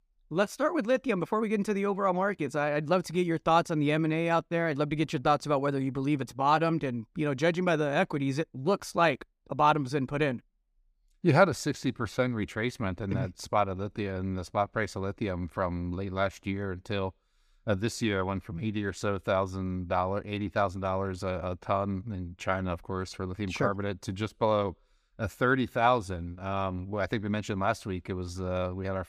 Let's start with lithium before we get into the overall markets. I'd love to get your thoughts on the M and A out there. I'd love to get your thoughts about whether you believe it's bottomed, and you know, judging by the equities, it looks like a bottom's been put in. You had a sixty percent retracement in Mm -hmm. that spot of lithium and the spot price of lithium from late last year until uh, this year. It went from eighty or so thousand dollars, eighty thousand dollars a ton in China, of course, for lithium carbonate, to just below. A uh, thirty thousand. Um, well, I think we mentioned last week it was uh, we had our